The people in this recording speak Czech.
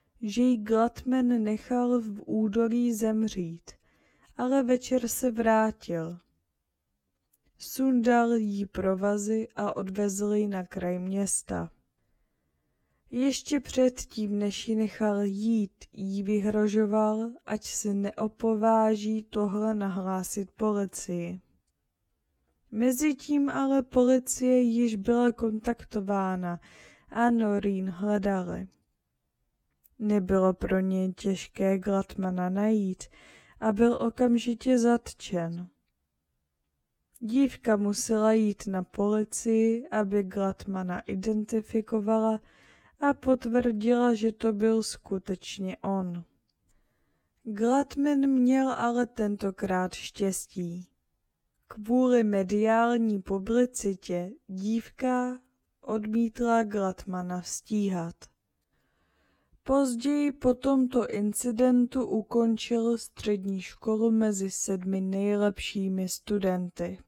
že ji Glatmen nechal v údolí zemřít, ale večer se vrátil. Sundal jí provazy a odvezl ji na kraj města. Ještě předtím, než ji nechal jít, jí vyhrožoval, ať se neopováží tohle nahlásit policii. Mezitím ale policie již byla kontaktována a Norín hledali. Nebylo pro ně těžké Glatmana najít a byl okamžitě zatčen. Dívka musela jít na policii, aby Glatmana identifikovala a potvrdila, že to byl skutečně on. Glatman měl ale tentokrát štěstí. Kvůli mediální publicitě dívka odmítla Glatmana stíhat. Později po tomto incidentu ukončil střední školu mezi sedmi nejlepšími studenty.